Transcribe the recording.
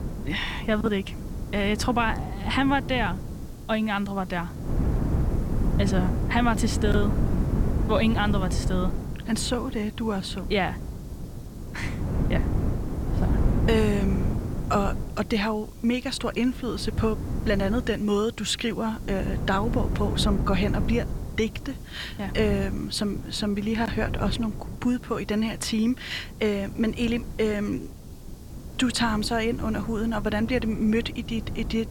Jeg ved det ikke. Jeg tror bare han var der og ingen andre var der. Altså han var til stede, hvor ingen andre var til stede. Han så det. Du også så. Ja. ja. Så. Og, og det har jo mega stor indflydelse på blandt andet den måde, du skriver øh, dagbog på, som går hen og bliver digte. Ja. Øh, som, som vi lige har hørt også nogle bud på i den her time. Øh, men Elim. Øh, du tager ham så ind under huden, og hvordan bliver det mødt i, dit, i det,